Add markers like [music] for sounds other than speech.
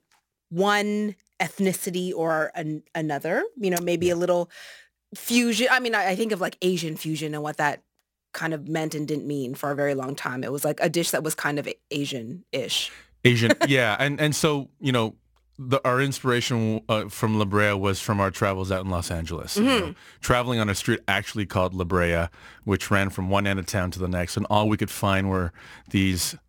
one ethnicity or an, another. You know, maybe yeah. a little fusion. I mean, I, I think of like Asian fusion and what that. Kind of meant and didn't mean for a very long time. It was like a dish that was kind of Asian-ish. Asian, [laughs] yeah. And and so you know, the our inspiration uh, from La Brea was from our travels out in Los Angeles, mm-hmm. uh, traveling on a street actually called La Brea, which ran from one end of town to the next, and all we could find were these